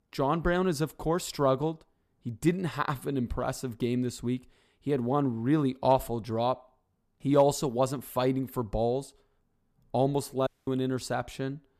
John Brown has, of course, struggled. He didn't have an impressive game this week. He had one really awful drop. He also wasn't fighting for balls, almost led an interception.